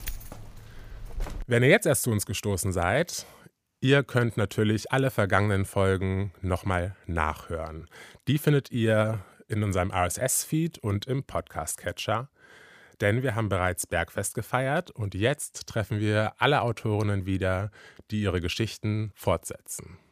Wenn ihr jetzt erst zu uns gestoßen seid... Ihr könnt natürlich alle vergangenen Folgen nochmal nachhören. Die findet ihr in unserem RSS-Feed und im Podcast-Catcher. Denn wir haben bereits Bergfest gefeiert und jetzt treffen wir alle Autorinnen wieder, die ihre Geschichten fortsetzen.